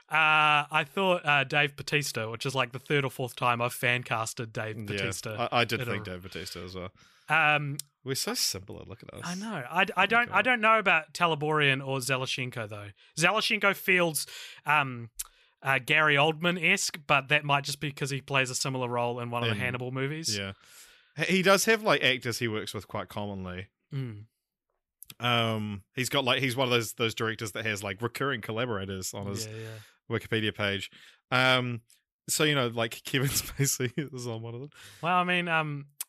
I thought uh, Dave Batista, which is like the third or fourth time I've fancasted Dave Batista. Yeah. I-, I did think a- Dave Batista as well. Um, we're so similar. Look at us. I know. I, I, oh, don't, I don't know about Taliborian or zalashenko, though. Zaloshenko feels. Um, uh, Gary Oldman esque, but that might just be because he plays a similar role in one of and, the Hannibal movies. Yeah, he does have like actors he works with quite commonly. Mm. Um, he's got like he's one of those those directors that has like recurring collaborators on yeah, his yeah. Wikipedia page. Um, so you know like Kevin Spacey is on one of them. Well, I mean, um,